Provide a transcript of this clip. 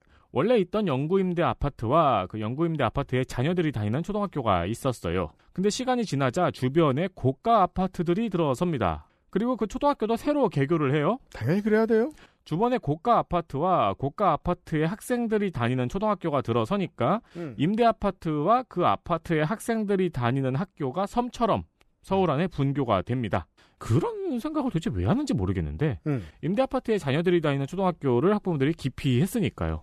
원래 있던 연구임대 아파트와 그연구임대 아파트에 자녀들이 다니는 초등학교가 있었어요 근데 시간이 지나자 주변에 고가 아파트들이 들어섭니다 그리고 그 초등학교도 새로 개교를 해요 당연히 그래야 돼요 주변에 고가 아파트와 고가 아파트에 학생들이 다니는 초등학교가 들어서니까 음. 임대 아파트와 그 아파트에 학생들이 다니는 학교가 섬처럼 서울 안에 분교가 됩니다. 그런 생각을 도대체 왜 하는지 모르겠는데 음. 임대 아파트에 자녀들이 다니는 초등학교를 학부모들이 기피 했으니까요.